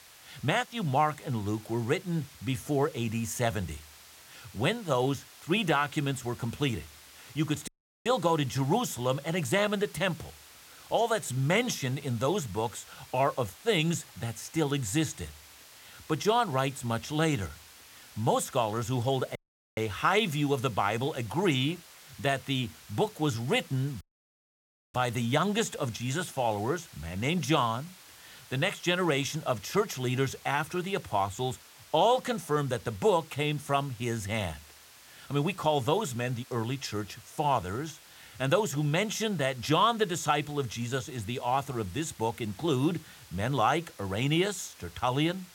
Matthew, Mark, and Luke were written before AD 70. When those three documents were completed, you could still go to Jerusalem and examine the temple. All that's mentioned in those books are of things that still existed. But John writes much later. Most scholars who hold a high view of the Bible agree that the book was written by the youngest of Jesus' followers, a man named John. The next generation of church leaders after the apostles all confirmed that the book came from his hand. I mean, we call those men the early church fathers. And those who mention that John, the disciple of Jesus, is the author of this book include men like Arrhenius, Tertullian,